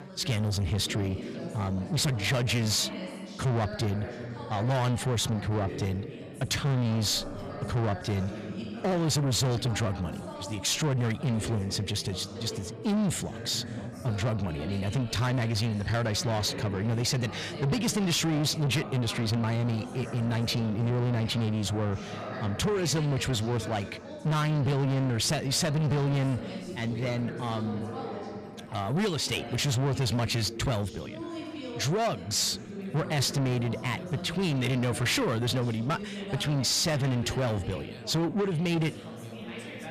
scandals in history. Um, we saw judges corrupted. Uh, law enforcement corrupted, attorneys corrupted, all as a result of drug money, just the extraordinary influence of just a, just this influx of drug money. I mean, I think Time magazine and the Paradise Lost Cover, you know they said that the biggest industries, legit industries in Miami in 19 in the early 1980s were um, tourism, which was worth like nine billion or seven billion, and then um, uh, real estate, which was worth as much as 12 billion. Drugs were estimated at between, they didn't know for sure, there's nobody, between seven and 12 billion. So it would have made it